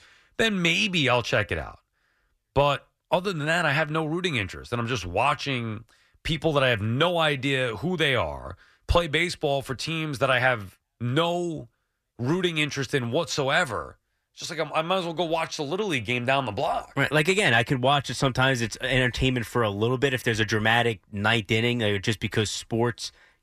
then maybe I'll check it out. But other than that, I have no rooting interest, and I'm just watching people that I have no idea who they are play baseball for teams that I have no rooting interest in whatsoever. Just like I'm, I might as well go watch the Little League game down the block. Right. Like, again, I could watch it sometimes. It's entertainment for a little bit if there's a dramatic night inning, like just because sports